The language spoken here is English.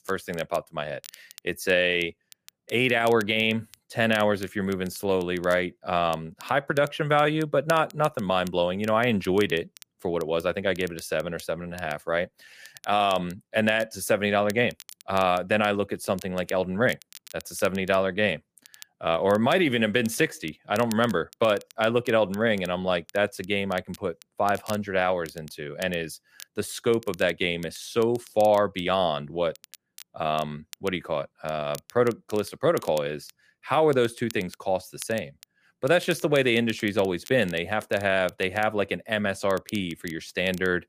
first thing that popped to my head it's a eight hour game Ten hours if you're moving slowly, right? Um, high production value, but not nothing mind blowing. You know, I enjoyed it for what it was. I think I gave it a seven or seven and a half, right? Um, and that's a seventy dollar game. Uh, then I look at something like Elden Ring. That's a seventy dollar game, uh, or it might even have been sixty. I don't remember. But I look at Elden Ring and I'm like, that's a game I can put five hundred hours into. And is the scope of that game is so far beyond what um, what do you call it? Uh, Proto- Calista Protocol is. How are those two things cost the same? But that's just the way the industry's always been. They have to have they have like an MSRP for your standard